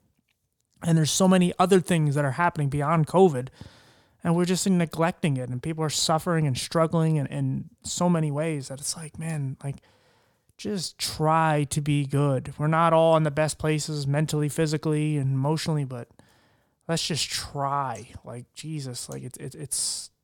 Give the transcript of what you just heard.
And there's so many other things that are happening beyond COVID. And we're just neglecting it, and people are suffering and struggling, in, in so many ways that it's like, man, like, just try to be good. We're not all in the best places mentally, physically, and emotionally, but let's just try. Like Jesus, like it's, it's,